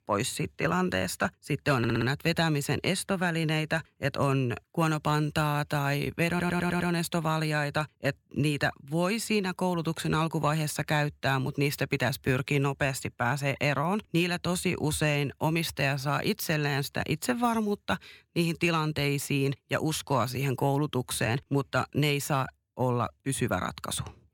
pois siitä tilanteesta. Sitten on näitä vetämisen estovälineitä, että on kuonopantaa tai veronestovaljaita, että niitä voi siinä koulutuksen alkuvaiheessa käyttää, mutta niistä pitäisi pyrkiä nopeasti pääsee eroon. Niillä tosi usein omistaja saa itselleen sitä itsevarmuutta niihin tilanteisiin ja uskoa siihen koulutukseen, mutta ne ei saa olla pysyvä ratkaisu.